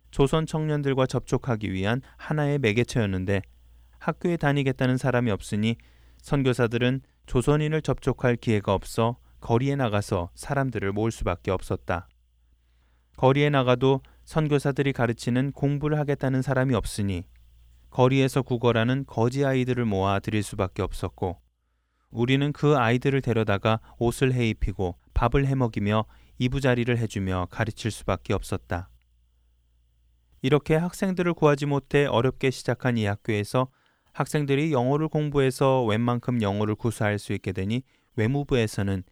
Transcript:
조선 청년들과 접촉하기 위한 하나의 매개체였는데 학교에 다니겠다는 사람이 없으니. 선교사들은 조선인을 접촉할 기회가 없어 거리에 나가서 사람들을 모을 수밖에 없었다. 거리에 나가도 선교사들이 가르치는 공부를 하겠다는 사람이 없으니 거리에서 구걸하는 거지 아이들을 모아들일 수밖에 없었고 우리는 그 아이들을 데려다가 옷을 해 입히고 밥을 해 먹이며 이부자리를 해 주며 가르칠 수밖에 없었다. 이렇게 학생들을 구하지 못해 어렵게 시작한 이 학교에서 학생들이 영어를 공부해서 웬만큼 영어를 구사할 수 있게 되니, 외무부에서는